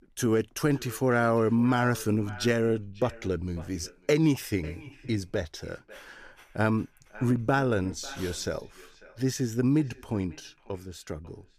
to a 24-hour marathon of Jared Butler movies. Anything is better. Um, rebalance yourself. This is the midpoint of the struggle,